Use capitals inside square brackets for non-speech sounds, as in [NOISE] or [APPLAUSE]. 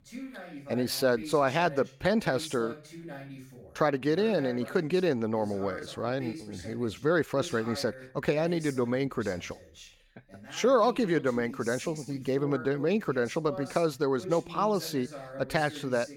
And he said, so I had the pen tester, Try to get in and he couldn't get in the normal ways, right? And he was very frustrated. He said, Okay, I need a domain credential. [LAUGHS] sure, I'll give you a domain credential. He gave him a domain credential, but because there was no policy attached to that